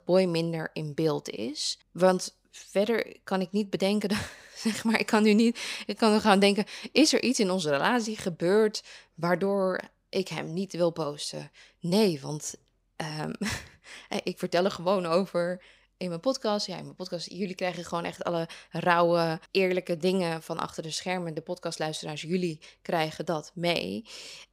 boy minder in beeld is. Want verder kan ik niet bedenken, dat, zeg maar. Ik kan nu niet, ik kan gaan denken: is er iets in onze relatie gebeurd waardoor ik hem niet wil posten? Nee, want um, ik vertel er gewoon over. In mijn podcast. Ja, in mijn podcast. Jullie krijgen gewoon echt alle rauwe, eerlijke dingen van achter de schermen. De podcastluisteraars. Jullie krijgen dat mee.